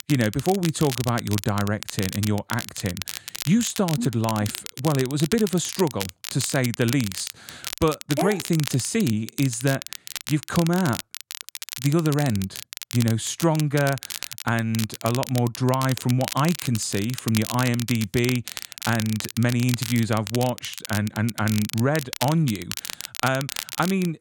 you know, before we talk about your directing and your acting, you started life, well, it was a bit of a struggle, to say the least. but the yeah. great thing to see is that you've come out the other end, you know, stronger, and a lot more drive from what I can see from your IMDb and many interviews I've watched and, and, and read on you. Um, I mean,